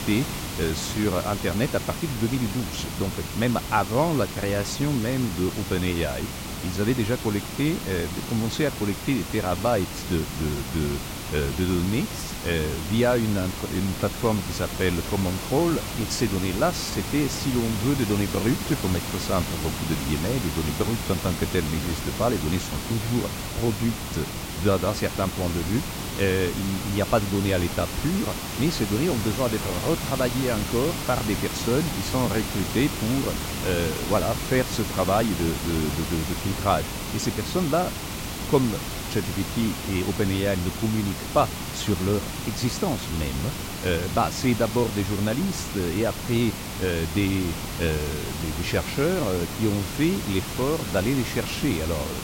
sur Internet à partir de 2012. Donc même avant la création même de OpenAI, ils avaient déjà collecté, euh, commencé à collecter des terabytes de, de, de, euh, de données euh, via une, une plateforme qui s'appelle Common Crawl. Et ces données-là, c'était si l'on veut des données brutes, il faut mettre ça entre beaucoup de guillemets, les données brutes en tant que telles n'existent pas, les données sont toujours produites d'un certain point de vue. Euh, il n'y a pas de données à l'état pur, mais ces données ont besoin d'être retravaillées encore par des personnes qui sont recrutées pour euh, voilà faire ce travail de, de, de, de filtrage. Et ces personnes-là, comme ChatGPT et OpenAI ne communiquent pas sur leur existence même, euh, bah c'est d'abord des journalistes et après euh, des, euh, des, des chercheurs qui ont fait l'effort d'aller les chercher. Alors